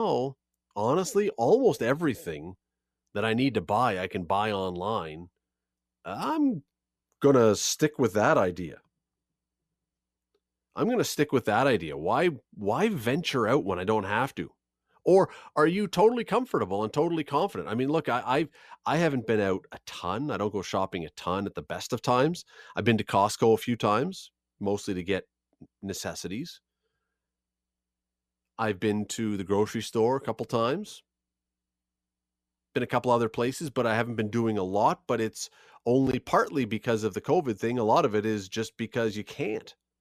honestly almost everything that i need to buy i can buy online i'm gonna stick with that idea i'm gonna stick with that idea why why venture out when i don't have to or are you totally comfortable and totally confident? I mean, look, I, I I haven't been out a ton. I don't go shopping a ton at the best of times. I've been to Costco a few times, mostly to get necessities. I've been to the grocery store a couple times, been a couple other places, but I haven't been doing a lot. But it's only partly because of the COVID thing. A lot of it is just because you can't.